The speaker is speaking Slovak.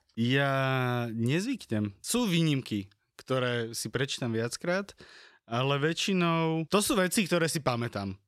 Ja nezvyknem. Sú výnimky ktoré si prečítam viackrát, ale väčšinou... To sú veci, ktoré si pamätám.